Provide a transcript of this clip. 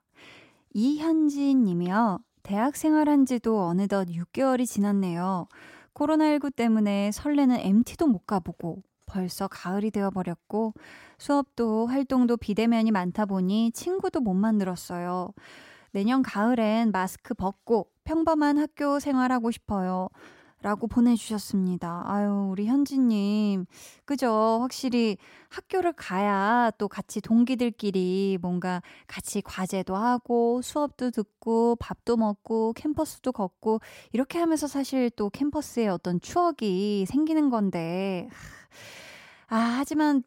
이현진 님이요. 대학 생활한 지도 어느덧 6개월이 지났네요. 코로나19 때문에 설레는 MT도 못 가보고 벌써 가을이 되어버렸고 수업도 활동도 비대면이 많다 보니 친구도 못 만들었어요. 내년 가을엔 마스크 벗고 평범한 학교 생활하고 싶어요. 라고 보내주셨습니다. 아유, 우리 현지님. 그죠? 확실히 학교를 가야 또 같이 동기들끼리 뭔가 같이 과제도 하고 수업도 듣고 밥도 먹고 캠퍼스도 걷고 이렇게 하면서 사실 또 캠퍼스에 어떤 추억이 생기는 건데. 아, 하지만